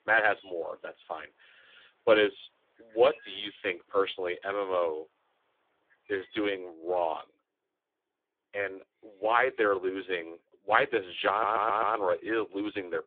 Matt has more, that's fine. But is what do you think personally MMO is doing wrong? And why they're losing, why this genre is losing their